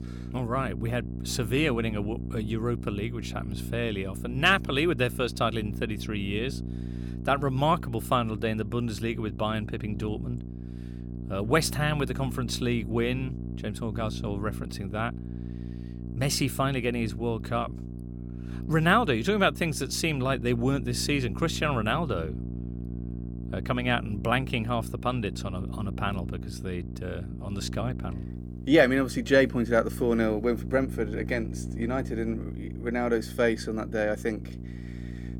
All right. We had Sevilla winning a, a Europa League, which happens fairly often. Napoli with their first title in 33 years. That remarkable final day in the Bundesliga with Bayern, Pipping, Dortmund. Uh, West Ham with the Conference League win. James Horkar's referencing that. Messi finally getting his World Cup. Ronaldo, you're talking about things that seemed like they weren't this season. Cristiano Ronaldo uh, coming out and blanking half the pundits on a, on a panel because they'd... Uh, on the Sky panel. Yeah, I mean, obviously, Jay pointed out the 4-0 win for Brentford against United in Ronaldo's face on that day. I think,